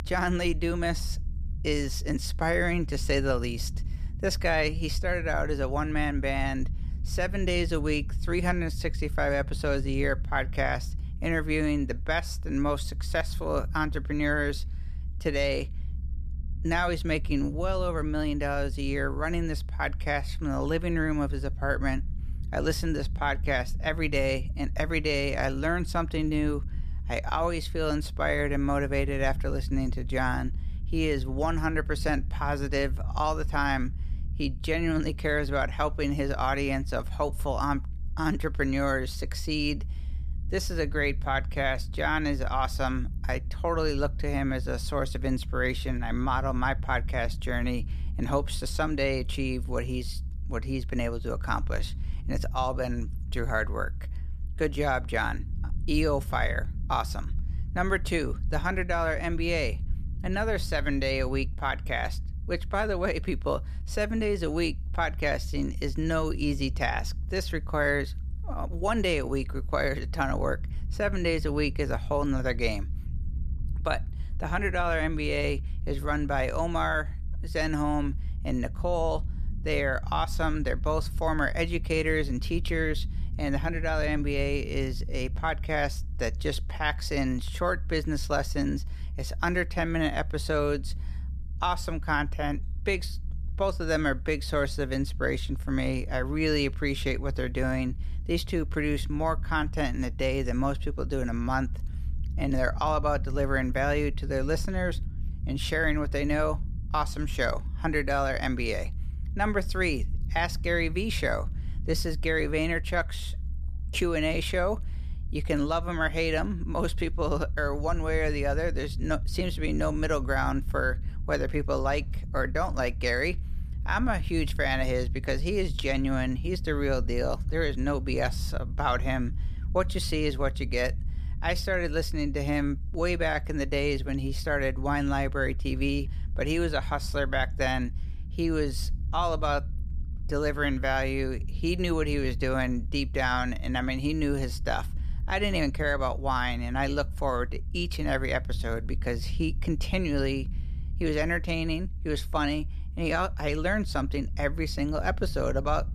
John Lee Dumas is inspiring to say the least. This guy, he started out as a one man band, seven days a week, 365 episodes a year podcast, interviewing the best and most successful entrepreneurs today. Now he's making well over a million dollars a year running this podcast from the living room of his apartment. I listen to this podcast every day, and every day I learn something new. I always feel inspired and motivated after listening to John. He is 100% positive all the time he genuinely cares about helping his audience of hopeful um, entrepreneurs succeed this is a great podcast john is awesome i totally look to him as a source of inspiration i model my podcast journey in hopes to someday achieve what he's what he's been able to accomplish and it's all been through hard work good job john eo fire awesome number two the hundred dollar mba another seven day a week podcast which, by the way, people, seven days a week podcasting is no easy task. This requires, uh, one day a week requires a ton of work. Seven days a week is a whole nother game. But the $100 MBA is run by Omar Zenholm and Nicole. They are awesome. They're both former educators and teachers. And the $100 MBA is a podcast that just packs in short business lessons. It's under 10-minute episodes awesome content big both of them are big sources of inspiration for me i really appreciate what they're doing these two produce more content in a day than most people do in a month and they're all about delivering value to their listeners and sharing what they know awesome show $100 mba number three ask gary V show this is gary vaynerchuk's q&a show you can love him or hate him. Most people are one way or the other. There's no, seems to be no middle ground for whether people like or don't like Gary. I'm a huge fan of his because he is genuine. He's the real deal. There is no BS about him. What you see is what you get. I started listening to him way back in the days when he started Wine Library TV, but he was a hustler back then. He was all about delivering value. He knew what he was doing deep down, and I mean he knew his stuff i didn't even care about wine and i look forward to each and every episode because he continually he was entertaining he was funny and he i learned something every single episode about